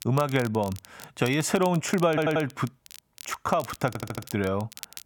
음악앨범, 저희의 새로운 출발 부, 축하 부탁드려요.